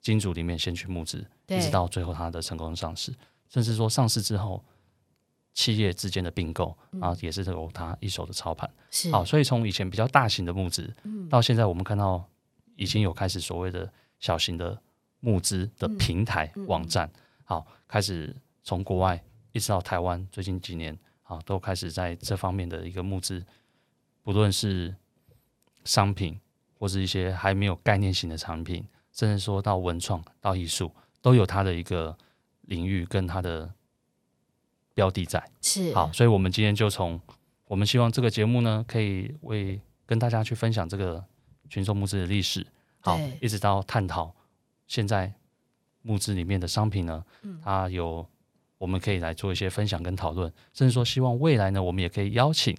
金主里面先去募资，一直到最后他的成功上市，甚至说上市之后企业之间的并购啊，嗯、也是有他一手的操盘。是，好，所以从以前比较大型的募资，嗯、到现在我们看到已经有开始所谓的小型的募资的平台、嗯、网站，好，开始从国外一直到台湾，最近几年。啊，都开始在这方面的一个募资，不论是商品，或是一些还没有概念型的产品，甚至说到文创、到艺术，都有它的一个领域跟它的标的在。是好，所以我们今天就从我们希望这个节目呢，可以为跟大家去分享这个群众募资的历史，好，一直到探讨现在募资里面的商品呢，它有。我们可以来做一些分享跟讨论，甚至说希望未来呢，我们也可以邀请